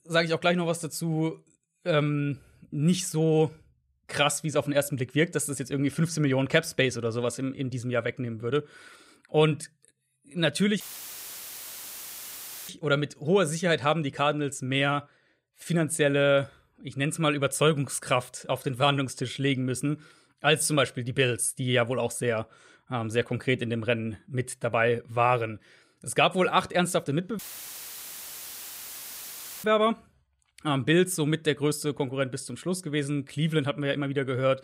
sage ich auch gleich noch was dazu ähm, nicht so krass, wie es auf den ersten Blick wirkt, dass das jetzt irgendwie 15 Millionen Cap Space oder sowas in, in diesem Jahr wegnehmen würde. Und natürlich oder mit hoher Sicherheit haben die Cardinals mehr finanzielle, ich nenne es mal Überzeugungskraft auf den Verhandlungstisch legen müssen, als zum Beispiel die Bills, die ja wohl auch sehr ähm, sehr konkret in dem Rennen mit dabei waren. Es gab wohl acht ernsthafte Mitbewerber. Um, Bills somit der größte Konkurrent bis zum Schluss gewesen. Cleveland hat man ja immer wieder gehört,